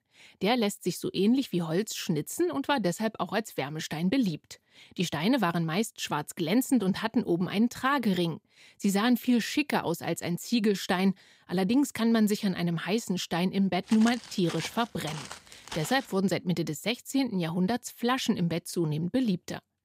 Der lässt sich so ähnlich wie Holz schnitzen und war deshalb auch als Wärmestein beliebt. Die Steine waren meist schwarz glänzend und hatten oben einen Tragering. Sie sahen viel schicker aus als ein Ziegelstein. Allerdings kann man sich an einem heißen Stein im Bett nur mal tierisch verbrennen. Deshalb wurden seit Mitte des 16. Jahrhunderts Flaschen im Bett zunehmend beliebter.